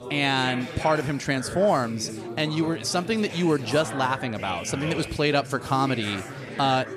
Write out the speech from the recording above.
and part of him transforms, and you were something that you were just laughing about, something yeah. that was played up for comedy, uh,